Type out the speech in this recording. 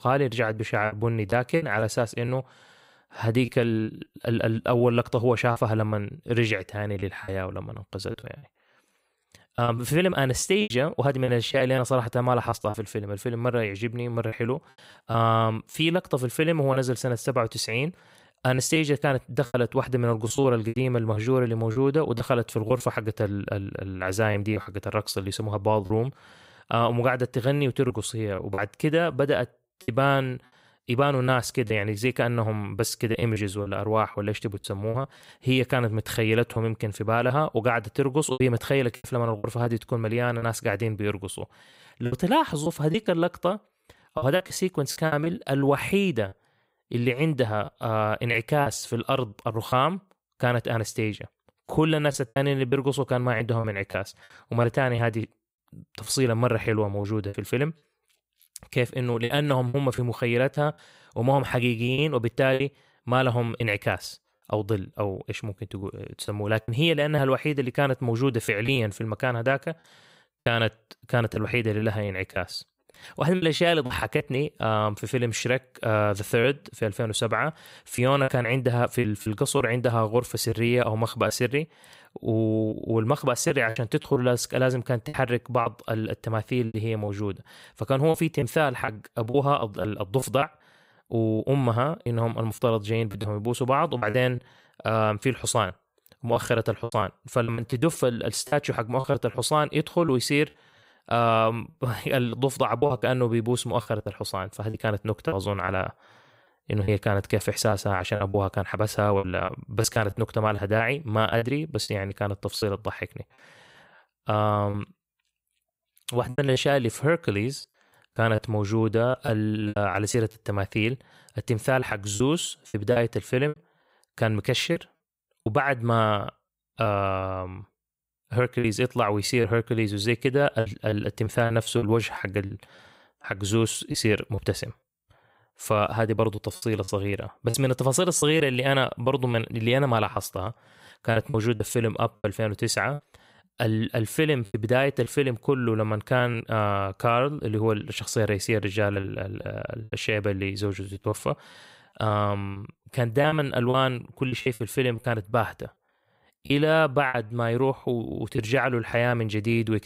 رجعت بشعر بني داكن على اساس انه هذيك الاول لقطه هو شافها لمن رجعت تاني يعني للحياه ولما انقذته يعني في فيلم انستيجا وهذه من الاشياء اللي انا صراحه ما لاحظتها في الفيلم، الفيلم مره يعجبني مره حلو. في لقطه في الفيلم هو نزل سنه 97 انستيجا كانت دخلت واحده من القصور القديمه المهجوره اللي موجوده ودخلت في الغرفه حقت العزايم دي وحقت الرقص اللي يسموها بال روم وقعدت تغني وترقص هي وبعد كده بدات تبان يبانوا ناس كده يعني زي كانهم بس كده ايمجز ولا ارواح ولا ايش تبوا تسموها، هي كانت متخيلتهم يمكن في بالها وقاعده ترقص وهي متخيله كيف لما الغرفه هذه تكون مليانه ناس قاعدين بيرقصوا. لو تلاحظوا في هذيك اللقطه او هذاك السيكونس كامل الوحيده اللي عندها انعكاس في الارض الرخام كانت اناستيجيا. كل الناس الثانيين اللي بيرقصوا كان ما عندهم انعكاس، ومره ثانيه هذه تفصيله مره حلوه موجوده في الفيلم. كيف أنه لأنهم هم في مخيلتها وما هم حقيقيين وبالتالي ما لهم إنعكاس أو ظل أو إيش ممكن تسموه لكن هي لأنها الوحيدة اللي كانت موجودة فعليا في المكان هذاك كانت, كانت الوحيدة اللي لها إنعكاس واحد من الاشياء اللي ضحكتني في فيلم شريك ذا ثيرد في 2007 فيونا في كان عندها في في القصر عندها غرفه سريه او مخبا سري والمخبا السري عشان تدخل لازم كان تحرك بعض التماثيل اللي هي موجوده فكان هو في تمثال حق ابوها الضفدع وامها انهم المفترض جايين بدهم يبوسوا بعض وبعدين في الحصان مؤخره الحصان فلما تدف الستاتشو حق مؤخره الحصان يدخل ويصير الضفدع ابوها كانه بيبوس مؤخره الحصان فهذه كانت نكته اظن على انه هي كانت كيف احساسها عشان ابوها كان حبسها ولا بس كانت نكته ما لها داعي ما ادري بس يعني كانت تفصيله تضحكني. واحده من الاشياء اللي في هيركليز كانت موجوده على سيره التماثيل التمثال حق زوس في بدايه الفيلم كان مكشر وبعد ما أم هيركليز يطلع ويصير هركوليس وزي كده التمثال نفسه الوجه حق ال... حق زوس يصير مبتسم فهذه برضو تفصيله صغيره بس من التفاصيل الصغيره اللي انا برضو من اللي انا ما لاحظتها كانت موجوده في فيلم اب في 2009 الفيلم في بدايه الفيلم كله لما كان كارل اللي هو الشخصيه الرئيسيه الرجال الشيبه اللي زوجته توفى كان دائما الوان كل شيء في الفيلم كانت باهته الى بعد ما يروح وترجع له الحياه من جديد